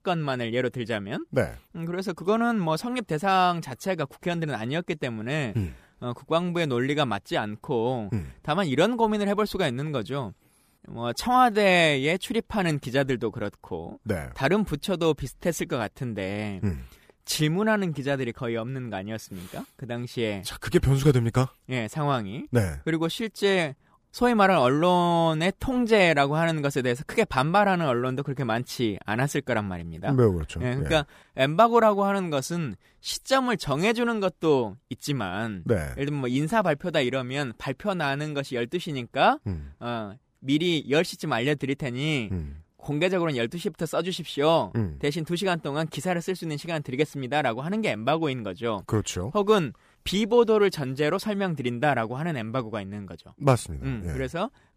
예로 들자면. 네. 음. 그래서 그거는 뭐 성립 대상 자체가 국회의원들은 아니었기 때문에 음. 어, 국방부의 논리가 맞지 않고 음. 다만 이런 고민을 해볼 수가 있는 거죠. 뭐 청와대에 출입하는 기자들도 그렇고 네. 다른 부처도 비슷했을 것 같은데 음. 질문하는 기자들이 거의 없는 거 아니었습니까? 그 당시에 자 그게 변수가 됩니까? 예 상황이 네. 그리고 실제 소위 말하는 언론의 통제라고 하는 것에 대해서 크게 반발하는 언론도 그렇게 많지 않았을 거란 말입니다. 네 그렇죠. 예, 그러니까 예. 엠바고라고 하는 것은 시점을 정해주는 것도 있지만 네. 예를 들면 뭐 인사 발표다 이러면 발표나는 것이 1 2 시니까 음. 어. 미리 10시쯤 알려드릴 테니 음. 공개적으로는 12시부터 써주십시오. 음. 대신 2시간 동안 기사를 쓸수 있는 시간 드리겠습니다. 라고 하는 게 엠바고인 거죠. 그렇죠. 혹은 비보도를 전제로 설명드린다라고 하는 엠바고가 있는 거죠. 맞습니다. 음. 예. 그래서